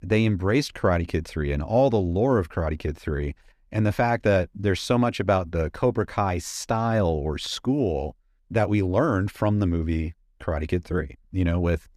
They embraced Karate Kid 3 and all the lore of Karate Kid 3. And the fact that there's so much about the Cobra Kai style or school that we learned from the movie. Karate Kid 3, you know, with